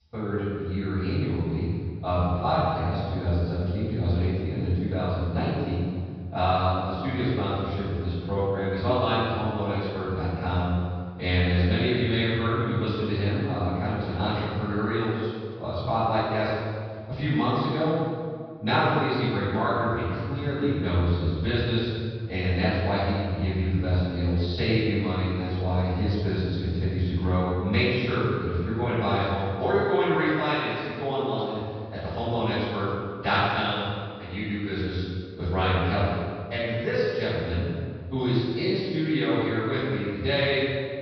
third year annually of the podcast 2017, 2018, and then 2019 uh, of the studio sponsorship of this program. He's online at homeloanexpert.com. And as many of you may have heard when you listened to him, uh, kind of as an entrepreneurial uh, spotlight guest a few months ago, not only is he a great marketer, but he clearly knows his business. And that's why he can give you the best deal, save you money, and that's why his business continues to grow. Make sure that if you're going to buy a home or you're going to refinance, you go online at thehomeloanexpert.com and you do business with Ryan Kelly. And this gentleman who is in studio here with me today